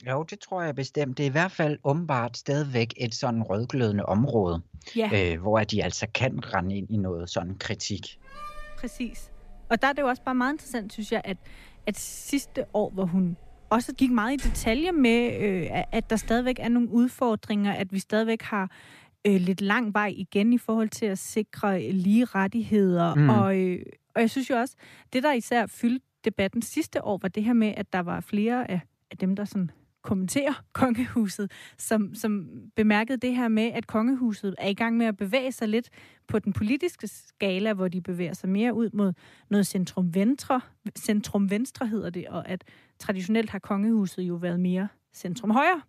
Jo, det tror jeg bestemt. Det er i hvert fald åbenbart stadigvæk et sådan rødglødende område, ja. øh, hvor de altså kan rende ind i noget sådan kritik. Præcis. Og der er det jo også bare meget interessant, synes jeg, at, at sidste år, hvor hun... Og så gik meget i detaljer med, øh, at der stadigvæk er nogle udfordringer, at vi stadigvæk har øh, lidt lang vej igen i forhold til at sikre øh, lige rettigheder. Mm. Og, øh, og jeg synes jo også, det der især fyldte debatten sidste år, var det her med, at der var flere af, af dem, der sådan kommenterer kongehuset, som, som bemærkede det her med, at kongehuset er i gang med at bevæge sig lidt på den politiske skala, hvor de bevæger sig mere ud mod noget centrum venstre. Centrum venstre hedder det, og at traditionelt har kongehuset jo været mere centrum højre,